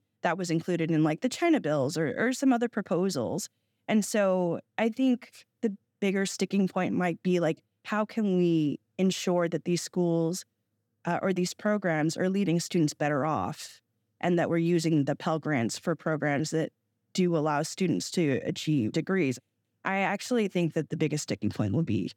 that was included in like the China bills or, or some other proposals. And so I think the bigger sticking point might be like, how can we ensure that these schools? Uh, or these programs are leading students better off, and that we're using the Pell grants for programs that do allow students to achieve degrees. I actually think that the biggest sticking point will be